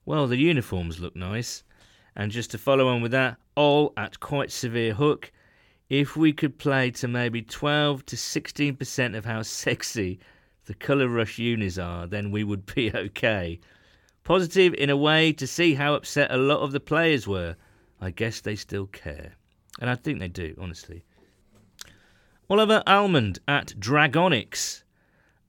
well the uniforms look nice and just to follow on with that all at quite severe hook if we could play to maybe 12 to 16 percent of how sexy the color rush unis are then we would be okay Positive in a way to see how upset a lot of the players were. I guess they still care, and I think they do, honestly. Oliver Almond at Dragonics.